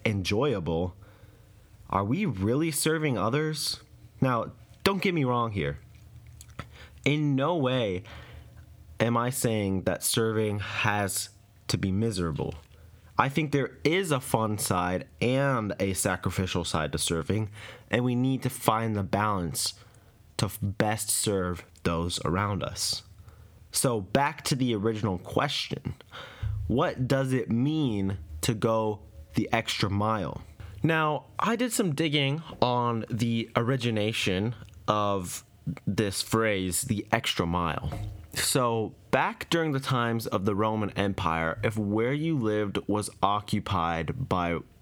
enjoyable, are we really serving others? Now, don't get me wrong here, in no way. Am I saying that serving has to be miserable? I think there is a fun side and a sacrificial side to serving, and we need to find the balance to best serve those around us. So, back to the original question what does it mean to go the extra mile? Now, I did some digging on the origination of this phrase, the extra mile. So, back during the times of the Roman Empire, if where you lived was occupied by